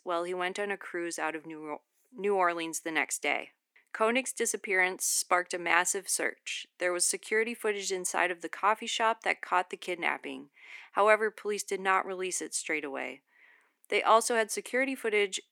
while he went on a cruise out of New, or- New Orleans the next day. Koenig's disappearance sparked a massive search. There was security footage inside of the coffee shop that caught the kidnapping. However, police did not release it straight away. They also had security footage